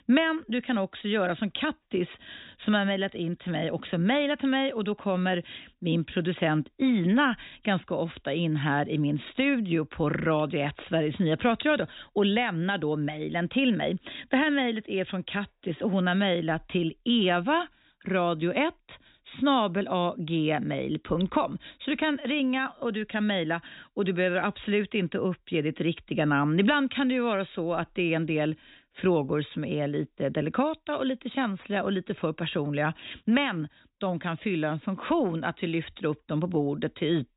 men du kan också göra som Kattis som har mejlat in till mig, också mejla till mig och då kommer min producent Ina ganska ofta in här i min studio på Radio 1, Sveriges nya pratradio och lämnar då mejlen till mig. Det här mejlet är från Kattis och hon har mejlat till Eva, Radio 1 snabelagmail.com. Så du kan ringa och du kan mejla och du behöver absolut inte uppge ditt riktiga namn. Ibland kan det ju vara så att det är en del frågor som är lite delikata och lite känsliga och lite för personliga. Men de kan fylla en funktion att vi lyfter upp dem på bordet till